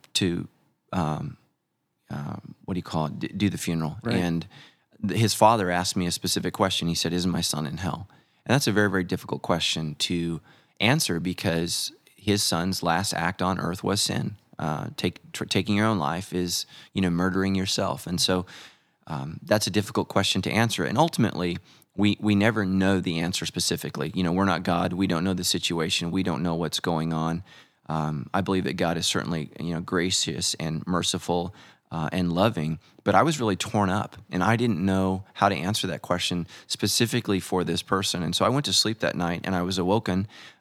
to um, uh, what do you call it, Do the funeral right. and his father asked me a specific question he said is my son in hell and that's a very very difficult question to answer because his son's last act on earth was sin uh, take, tr- taking your own life is you know murdering yourself and so um, that's a difficult question to answer and ultimately we we never know the answer specifically you know we're not god we don't know the situation we don't know what's going on um, i believe that god is certainly you know gracious and merciful uh, and loving, but I was really torn up, and I didn't know how to answer that question specifically for this person, and so I went to sleep that night and I was awoken